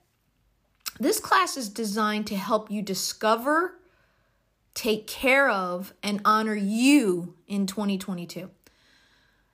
this class is designed to help you discover, take care of, and honor you in